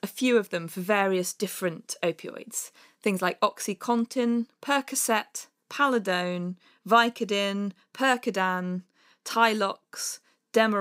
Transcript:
a few of them for various different opioids: things like OxyContin, Percocet, Palladone, Vicodin, Percodan. Tylox,